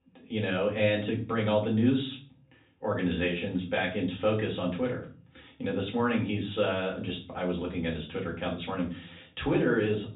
you know and to bring all the news organizations back into focus on Twitter you know this morning he's uh, just I was looking at his Twitter account this morning Twitter is